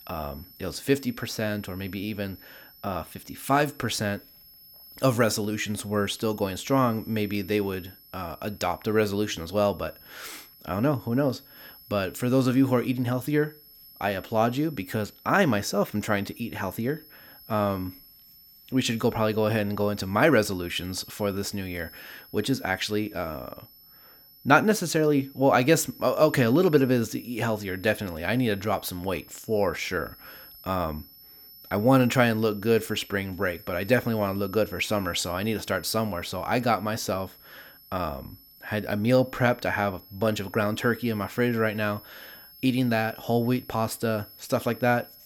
it was fifty percent or maybe even fifty-five uh, percent of resolutions were still going strong, maybe they would uh, adopt a resolution as well. But I don't know who knows. But for those of you who are eating healthier, I applaud you because I myself am trying to eat healthier. Um, we should go, probably go ahead and go into my resolutions for this new year which is actually uh, not necessarily well i guess okay a little bit of it is to eat healthier definitely i need to drop some weight for sure um, i want to try and look good for spring break but i definitely want to look good for summer so i need to start somewhere so i got myself um, had a meal prepped i have a bunch of ground turkey in my fridge right now eating that whole wheat pasta stuff like that